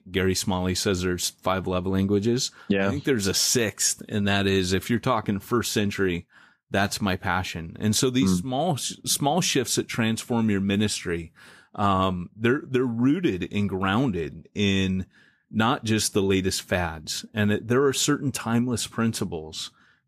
Gary Smalley says there's five love languages. Yeah. I think there's a sixth. And that is if you're talking first century, that's my passion. And so these mm. small, small shifts that transform your ministry. Um, they're they're rooted and grounded in not just the latest fads, and that there are certain timeless principles